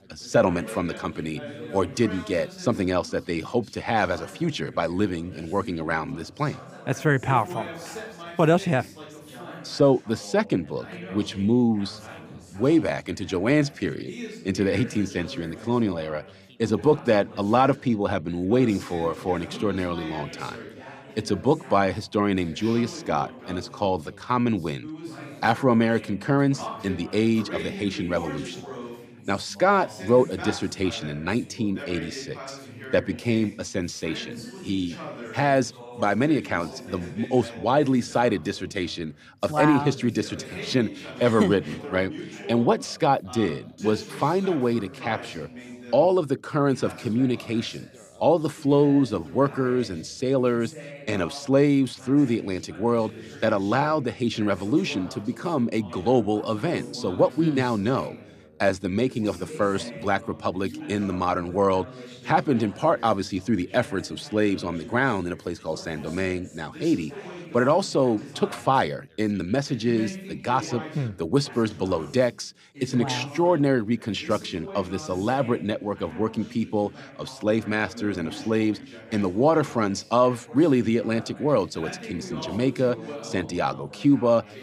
a settlement from the company or didn't get something else that they hope to have as a future by living and working around this plant that's very powerful what else you have so the second book which moves way back into Joanne's period into the 18th century and the colonial era is a book that a lot of people have been waiting for for an extraordinarily long time. It's a book by a historian named Julius Scott and it's called The Common Wind: Afro-American Currents in the Age of the Haitian Revolution. Now Scott wrote a dissertation in 1986 that became a sensation. He has, by many accounts, the most widely cited dissertation of wow. any history dissertation ever written, right? And what Scott did was find a way to capture all of the currents of communication, all the flows of workers and sailors and of slaves through the Atlantic world that allowed the Haitian Revolution to become a global event. So what we mm. now know. As the making of the first black republic in the modern world happened in part, obviously, through the efforts of slaves on the ground in a place called Saint Domingue, now Haiti, but it also took fire in the messages, the gossip, hmm. the whispers below decks. It's an wow. extraordinary reconstruction of this elaborate network of working people, of slave masters, and of slaves in the waterfronts of really the Atlantic world. So it's Kingston, Jamaica, Santiago, Cuba,